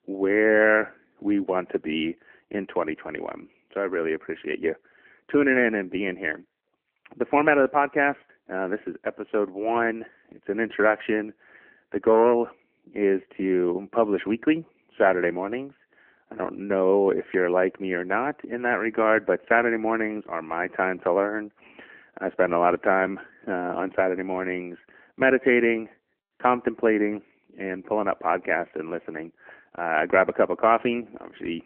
where we want to be in 2021. So I really appreciate you tuning in and being here. The format of the podcast uh, this is episode one, it's an introduction. The goal is to publish weekly, Saturday mornings i don't know if you're like me or not in that regard but saturday mornings are my time to learn i spend a lot of time uh, on saturday mornings meditating contemplating and pulling up podcasts and listening uh, i grab a cup of coffee obviously